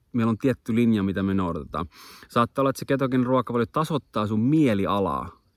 meillä on tietty linja, mitä me noudatetaan. Saattaa olla, että se ketokinen ruokavalio tasoittaa sun mielialaa.